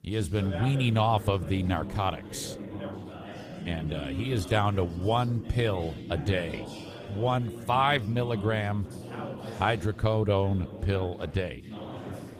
he has been weaning off of the narcotics and uh he is down to one pill a day one five milligram hydrocodone pill a day